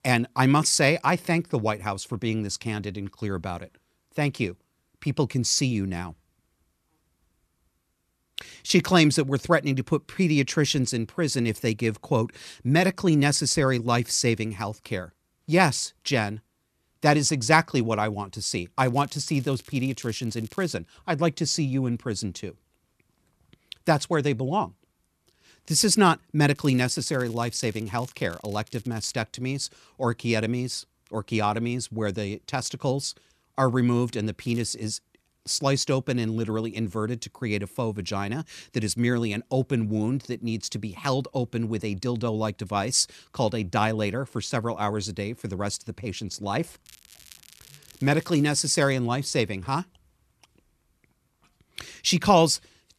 And I must say, I thank the White House for being this candid and clear about it. Thank you. People can see you now. She claims that we're threatening to put pediatricians in prison if they give, quote, medically necessary life saving health care. Yes, Jen. That is exactly what I want to see. I want to see those pediatricians in prison. I'd like to see you in prison too. That's where they belong. This is not medically necessary life saving health care elective mastectomies, orchiectomies, orchiotomies, where the testicles are removed and the penis is sliced open and literally inverted to create a faux vagina that is merely an open wound that needs to be held open with a dildo like device called a dilator for several hours a day for the rest of the patient's life. Medically necessary and life saving, huh? She calls